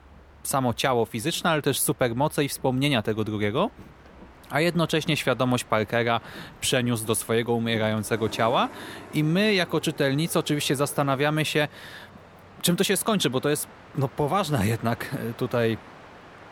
Samo ciało fizyczne, ale też supermoce i wspomnienia tego drugiego, a jednocześnie świadomość Parkera przeniósł do swojego umierającego ciała. I my, jako czytelnicy, oczywiście zastanawiamy się, czym to się skończy, bo to jest no, poważna jednak tutaj